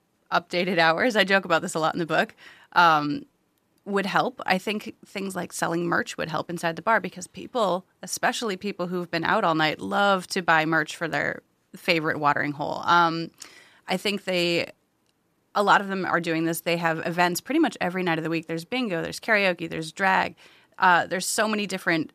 updated hours. I joke about this a lot in the book, um, would help. I think things like selling merch would help inside the bar because people, especially people who've been out all night, love to buy merch for their favorite watering hole. Um, I think they. A lot of them are doing this. They have events pretty much every night of the week. There's bingo, there's karaoke, there's drag. Uh, there's so many different